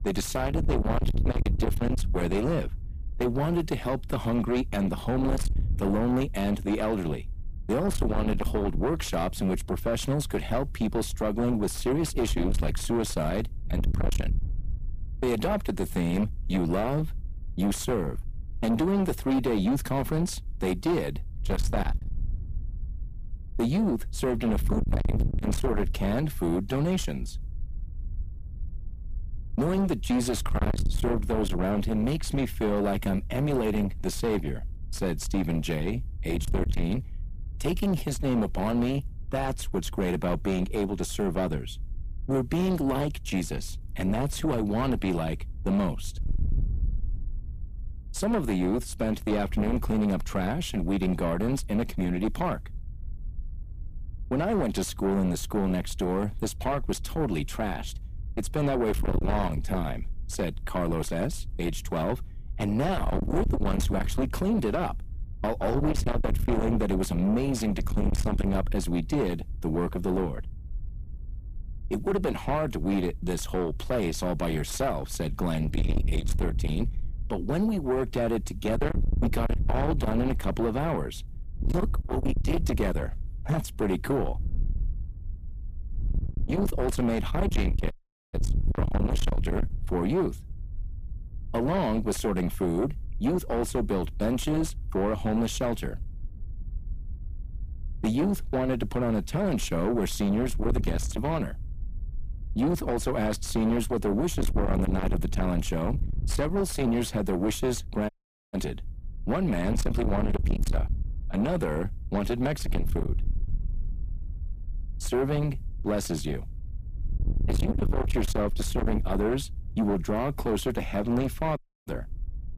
They decided they wanted to make a difference where they live they wanted to help the hungry and the homeless, the lonely and the elderly. They also wanted to hold workshops in which professionals could help people struggling with serious issues like suicide and depression. They adopted the theme, You Love, You Serve, and doing the 3-day youth conference, they did just that. The youth served in a food bank and sorted canned food donations. Knowing that Jesus Christ served those around him makes me feel like I'm emulating the savior," said Stephen J, age 13. "Taking his name upon me, that's what's great about being able to serve others. We're being like Jesus, and that's who I want to be like the most." Some of the youth spent the afternoon cleaning up trash and weeding gardens in a community park. When I went to school in the school next door, this park was totally trashed. It's been that way for a long time, said Carlos S., age 12, and now we're the ones who actually cleaned it up. I'll always have that feeling that it was amazing to clean something up as we did the work of the Lord. It would have been hard to weed this whole place all by yourself, said Glenn B., age 13, but when we worked at it together, we got it all done in a couple of hours. Look what we did together. That's pretty cool. Youth also made hygiene kits for a homeless shelter for youth. Along with sorting food, youth also built benches for a homeless shelter. The youth wanted to put on a talent show where seniors were the guests of honor. Youth also asked seniors what their wishes were on the night of the talent show. Several seniors had their wishes granted. One man simply wanted a pizza, another wanted Mexican food. Serving blesses you. As you devote yourself to serving others, you will draw closer to Heavenly Father.